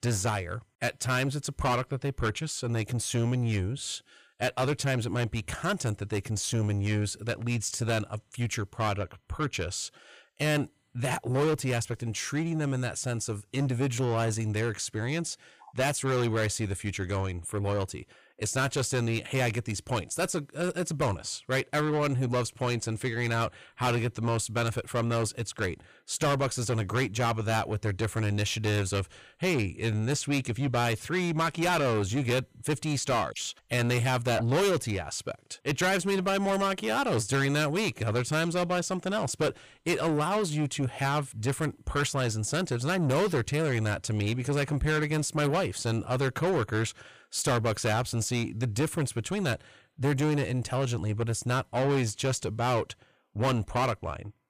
desire. At times, it's a product that they purchase and they consume and use. At other times, it might be content that they consume and use that leads to then a future product purchase. And that loyalty aspect and treating them in that sense of individualizing their experience that's really where I see the future going for loyalty it's not just in the hey i get these points that's a uh, it's a bonus right everyone who loves points and figuring out how to get the most benefit from those it's great starbucks has done a great job of that with their different initiatives of hey in this week if you buy three macchiatos you get 50 stars and they have that loyalty aspect it drives me to buy more macchiatos during that week other times i'll buy something else but it allows you to have different personalized incentives and i know they're tailoring that to me because i compare it against my wife's and other coworkers starbucks apps and see the difference between that they're doing it intelligently but it's not always just about one product line